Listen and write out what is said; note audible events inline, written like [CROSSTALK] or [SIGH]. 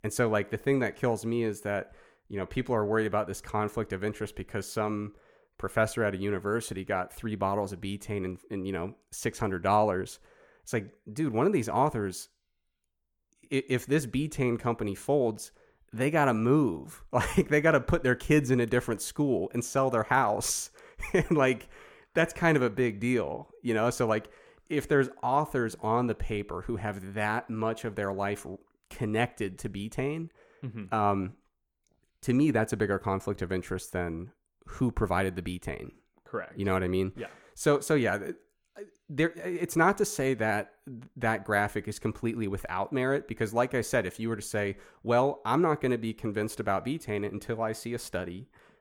And so like the thing that kills me is that you know people are worried about this conflict of interest because some professor at a university got 3 bottles of betaine and you know $600. It's like dude one of these authors if this betaine company folds they got to move like they got to put their kids in a different school and sell their house [LAUGHS] and like that's kind of a big deal you know so like if there's authors on the paper who have that much of their life connected to betaine mm-hmm. um, to me that's a bigger conflict of interest than who provided the betaine correct you know yeah. what i mean yeah so so yeah th- there, it's not to say that that graphic is completely without merit because like i said if you were to say well i'm not going to be convinced about it until i see a study